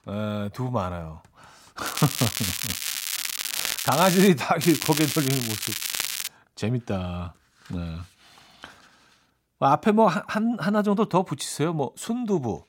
두부 많아요. 강아지들이 다 고개 돌리는 모습. 재밌다. 앞에 뭐, 한, 하나 정도 더 붙이세요. 뭐, 순두부,